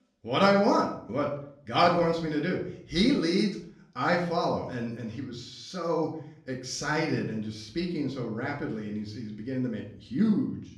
what i want what god wants me to do he leads i follow and and he was so excited and just speaking so rapidly and he's he's beginning to make huge